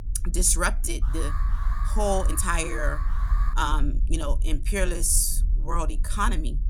disrupted the whole entire. Um, you know, imperialist world economy,